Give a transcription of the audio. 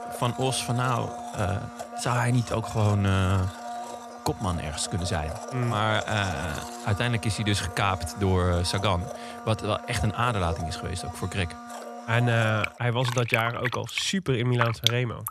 van Os van nou uh, zou hij niet ook gewoon uh, kopman ergens kunnen zijn. Mm. Maar uh, uiteindelijk is hij dus gekaapt door Sagan. Wat wel echt een aderlating is geweest, ook voor Greg. En uh, hij was dat jaar ook al super in Milan Sanremo.